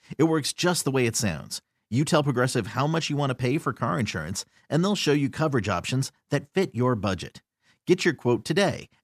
It works just the way it sounds. You tell Progressive how much you want to pay for car insurance, and they'll show you coverage options that fit your budget. Get your quote today